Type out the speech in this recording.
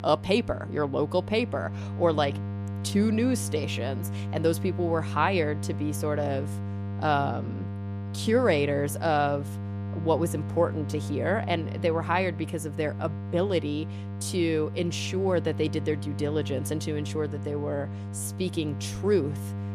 a paper, your local paper, or like two news stations, and those people were hired to be sort of um, curators of. What was important to hear, and they were hired because of their ability to ensure that they did their due diligence and to ensure that they were speaking truth